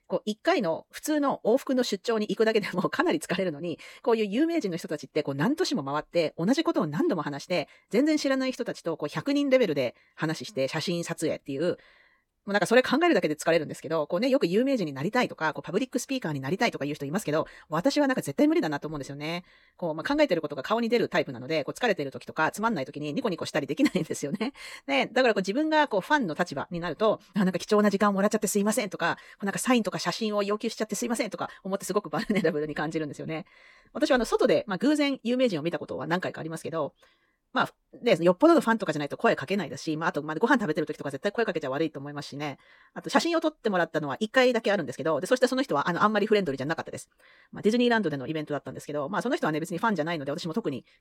こう、一回の普通の往復の出張に行くだけでもかなり疲れるのに、こういう有名人の人たちって、こう、何年も回って、同じことを何度も話して、全然知らない人たちと、こう、100人レベルで話して、写真撮影っていう、もうなんかそれ考えるだけで疲れるんですけど、こうね、よく有名人になりたいとか、こう、パブリックスピーカーになりたいとか言う人いますけど、私はなんか絶対無理だなと思うんですよね。こう、まあ、考えてることが顔に出るタイプなので、こう、疲れている時とか、つまんない時に、ニコニコしたりできないんですよね。ねえ、だから、こう、自分が、こう、ファンの立場になると、ああ、なんか貴重な時間をもらっちゃってすいませんとか、こう、なんかサインとか写真を要求しちゃってすいませんとか、思ってすごくバルネラブルに感じるんですよね。私は、あの、外で、まあ、偶然有名人を見たことは何回かありますけど、まあ、で、よっぽどのファンとかじゃないと声かけないですし、まあ、あと、まあ、ご飯食べてる時とか絶対声かけちゃ悪いと思いますしね。あと、写真を撮ってもらったのは一回だけあるんですけど、で、そしてその人は、あの、あんまりフレンドリーじゃなかったです。まあ、ディズニーランドでのイベントだったんですけど、まあ、その人はね、別にファンじゃないので、私も特に